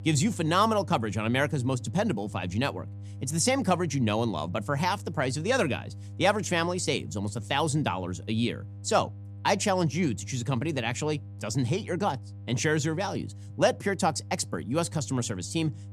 gives you phenomenal coverage on America's most dependable 5G network. It's the same coverage you know and love, but for half the price of the other guys. The average family saves almost $1,000 a year. So, I challenge you to choose a company that actually doesn't hate your guts and shares your values. Let Pure Talk's expert U.S. customer service team